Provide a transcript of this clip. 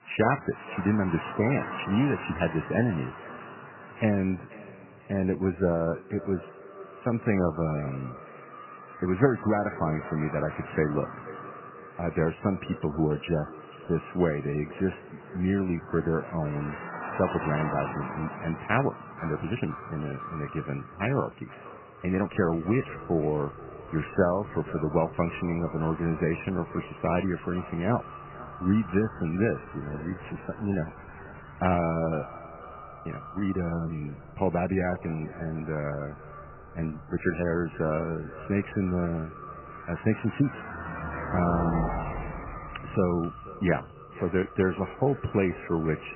shafted. She didn't understand. She knew that she had this enemy, and and it was uh, it was something of a. Um, it was very gratifying for me that I could say, "Look, uh, there are some people who are just this way. They exist merely for their own." self aggrandizement and, and power and their position in a in a given hierarchy. And they don't care a whit for yourself or for the well functioning of an organization or for society or for anything else. Read this and this, you know, read society, you know uh you know, read um Paul Babiak and and uh and Richard Hare's uh Snakes in the uh, Snakes in Suits. Um so yeah. So there, there's a whole place for which